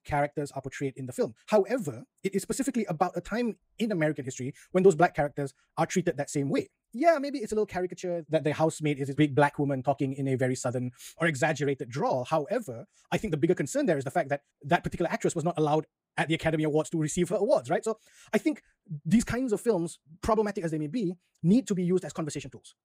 characters are portrayed in the film. However, it is specifically about a time in American history, when those black characters are treated that same way, yeah, maybe it's a little caricature that the housemaid is this big black woman talking in a very southern or exaggerated drawl. However, I think the bigger concern there is the fact that that particular actress was not allowed at the Academy Awards to receive her awards. Right, so I think these kinds of films, problematic as they may be. Need to be used as conversation tools.